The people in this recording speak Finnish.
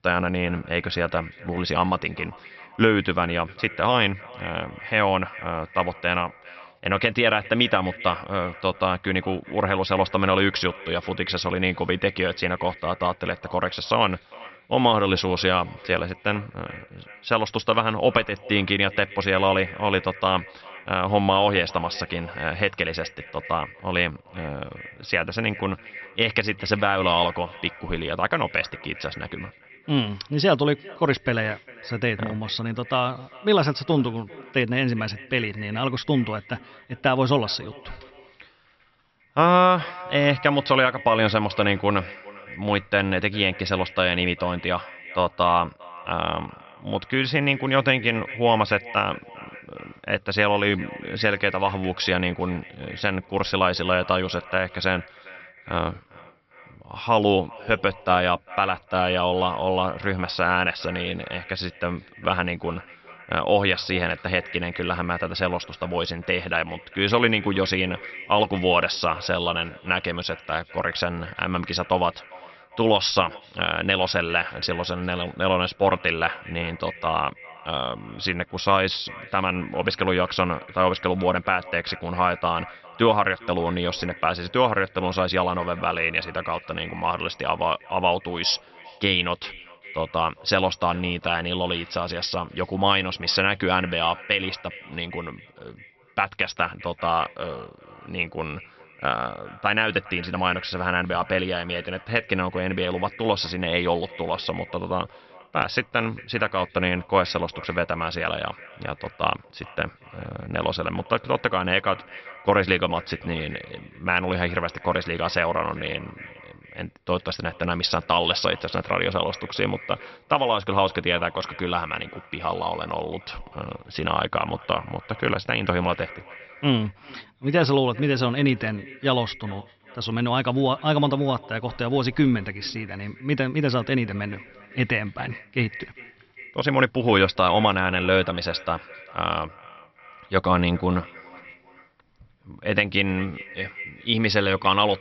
niin eikö sieltä luulisi ammatinkin löytyvän ja sitten hain. He on tavoitteena, en oikein tiedä, että mitä, mutta tota, kyllä niin kuin urheiluselostaminen oli yksi juttu ja futiksessa oli niin kovin tekijöitä että siinä kohtaa, että ajatteli, että koreksessa on, on, mahdollisuus ja siellä sitten selostusta vähän opetettiinkin ja Teppo siellä oli, oli tota, hommaa ohjeistamassakin hetkellisesti. Tota, oli, sieltä se niin kuin, ehkä sitten se väylä alkoi pikkuhiljaa aika nopeastikin itse asiassa näkymään. Mm. Niin siellä tuli korispelejä se teit ja. muun muassa, niin tota, se tuntui, kun teit ne ensimmäiset pelit, niin alkoi tuntua, että tämä voisi olla se juttu? Äh, ehkä, mutta se oli aika paljon semmoista niin kuin, muiden tekijänkin selostajien imitointia, tota, äh, mutta kyllä siinä niin kuin jotenkin huomasi, että, että, siellä oli selkeitä vahvuuksia niin kuin sen kurssilaisilla ja tajus, että ehkä sen... Äh, halu höpöttää ja pälättää ja olla, olla ryhmässä äänessä, niin ehkä se sitten vähän niin kuin ohja siihen, että hetkinen, kyllähän mä tätä selostusta voisin tehdä, mutta kyllä se oli niin kuin jo siinä alkuvuodessa sellainen näkemys, että Koriksen MM-kisat ovat tulossa neloselle, silloisen nel- nelonen sportille, niin tota, sinne, kun saisi tämän opiskelujakson tai opiskeluvuoden päätteeksi, kun haetaan työharjoitteluun, niin jos sinne pääsisi työharjoitteluun, saisi jalan oven väliin ja sitä kautta niin kuin mahdollisesti avautuisi keinot tota, selostaa niitä. Ja niillä oli itse asiassa joku mainos, missä näkyy NBA-pelistä niin kun, pätkästä, tota, niin kun, tai näytettiin siinä mainoksessa vähän NBA-peliä ja mietin, että hetkinen, onko NBA-luvat tulossa, sinne ei ollut tulossa, mutta tota, Pääs sitten sitä kautta niin koeselostuksen vetämään siellä ja, ja tota, sitten neloselle, mutta totta kai ne ekat korisliikamatsit, niin mä en ole ihan hirveästi korisliigaa seurannut, niin en, toivottavasti en näe missään tallessa itse asiassa näitä mutta tavallaan olisi kyllä hauska tietää, koska kyllähän mä niin kuin pihalla olen ollut sinä aikaa, mutta, mutta kyllä sitä intohimoa tehtiin. Mm. Miten sä luulet, miten se on eniten jalostunut? Tässä on mennyt aika, vu- aika monta vuotta ja kohta jo vuosikymmentäkin siitä, niin miten, miten sä oot eniten mennyt? Eteenpäin, kehittyy. Tosi moni puhuu jostain oman äänen löytämisestä, ää, joka on niin kun, etenkin ihmiselle, joka on